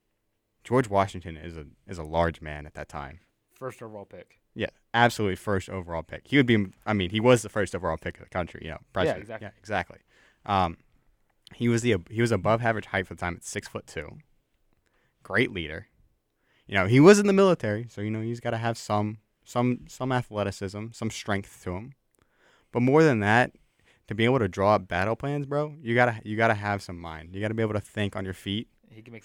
George Washington is a is a large man at that time. First overall pick yeah absolutely first overall pick he would be i mean he was the first overall pick of the country you know president. yeah exactly yeah, exactly um he was the he was above average height for the time at six foot two great leader you know he was in the military so you know he's got to have some some some athleticism some strength to him but more than that to be able to draw up battle plans bro you gotta you gotta have some mind you gotta be able to think on your feet he can make